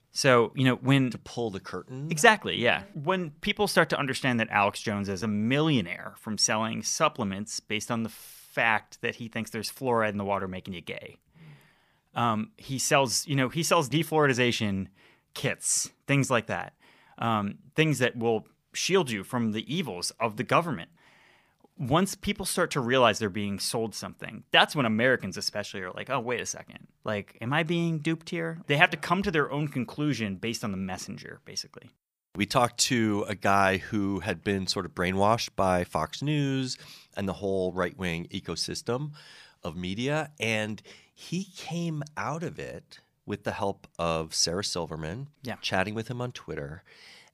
So, you know, when to pull the curtain. Exactly. Yeah. When people start to understand that Alex Jones is a millionaire from selling supplements based on the fact that he thinks there's fluoride in the water making you gay. Um, he sells, you know, he sells defluoridization kits, things like that, um, things that will shield you from the evils of the government. Once people start to realize they're being sold something, that's when Americans, especially, are like, oh, wait a second. Like, am I being duped here? They have to come to their own conclusion based on the messenger, basically. We talked to a guy who had been sort of brainwashed by Fox News and the whole right wing ecosystem of media. And he came out of it with the help of Sarah Silverman, yeah. chatting with him on Twitter.